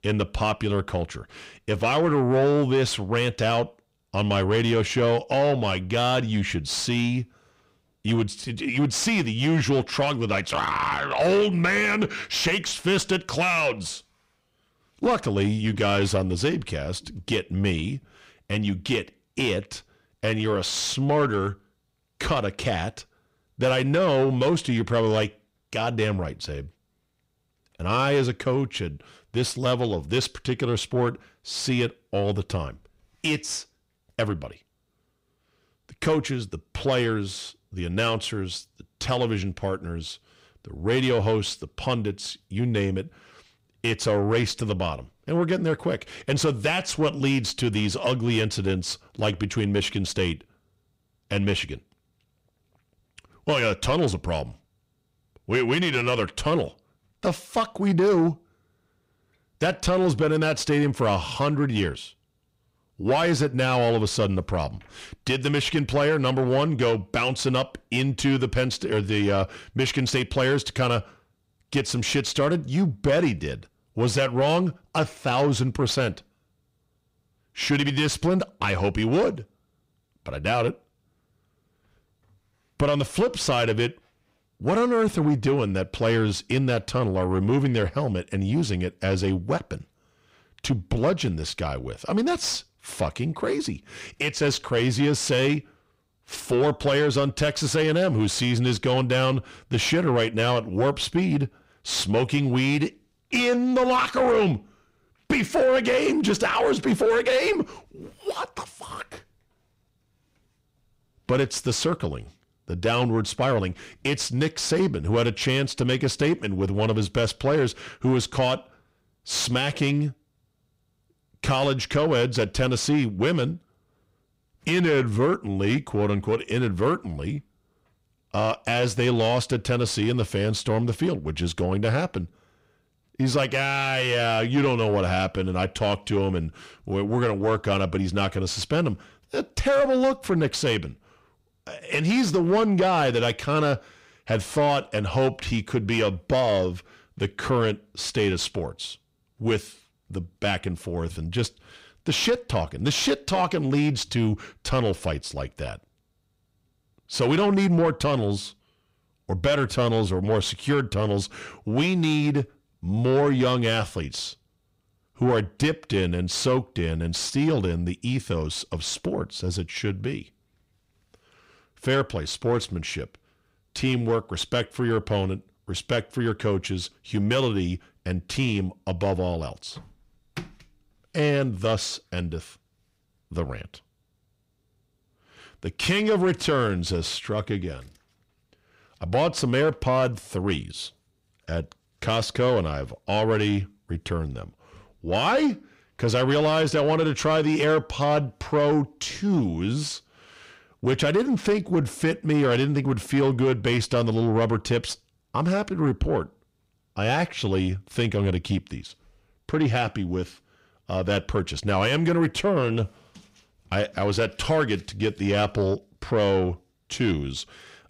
in the popular culture. If I were to roll this rant out on my radio show, oh my God, you should see you would you would see the usual troglodytes ah, old man shakes fist at clouds. Luckily, you guys on the Zabecast get me, and you get it, and you're a smarter cut a cat that I know most of you probably like. Goddamn right, Zabe. And I, as a coach at this level of this particular sport, see it all the time. It's everybody the coaches, the players, the announcers, the television partners, the radio hosts, the pundits, you name it. It's a race to the bottom, and we're getting there quick. And so that's what leads to these ugly incidents like between Michigan State and Michigan. Well, yeah, the tunnel's a problem. We, we need another tunnel. the fuck we do. that tunnel's been in that stadium for a hundred years. why is it now all of a sudden a problem? did the michigan player number one go bouncing up into the penn state or the uh, michigan state players to kind of get some shit started? you bet he did. was that wrong? a thousand percent. should he be disciplined? i hope he would. but i doubt it. but on the flip side of it. What on earth are we doing that players in that tunnel are removing their helmet and using it as a weapon to bludgeon this guy with? I mean that's fucking crazy. It's as crazy as say four players on Texas A&M whose season is going down the shitter right now at warp speed, smoking weed in the locker room before a game, just hours before a game. What the fuck? But it's the circling the downward spiraling. It's Nick Saban who had a chance to make a statement with one of his best players who was caught smacking college co-eds at Tennessee women inadvertently, quote unquote, inadvertently, uh, as they lost at Tennessee and the fans stormed the field, which is going to happen. He's like, ah, yeah, you don't know what happened. And I talked to him and we're going to work on it, but he's not going to suspend him. A terrible look for Nick Saban. And he's the one guy that I kind of had thought and hoped he could be above the current state of sports with the back and forth and just the shit talking. The shit talking leads to tunnel fights like that. So we don't need more tunnels or better tunnels or more secured tunnels. We need more young athletes who are dipped in and soaked in and steeled in the ethos of sports as it should be. Fair play, sportsmanship, teamwork, respect for your opponent, respect for your coaches, humility, and team above all else. And thus endeth the rant. The king of returns has struck again. I bought some AirPod 3s at Costco and I've already returned them. Why? Because I realized I wanted to try the AirPod Pro 2s. Which I didn't think would fit me or I didn't think would feel good based on the little rubber tips. I'm happy to report. I actually think I'm going to keep these. Pretty happy with uh, that purchase. Now, I am going to return. I, I was at Target to get the Apple Pro 2s.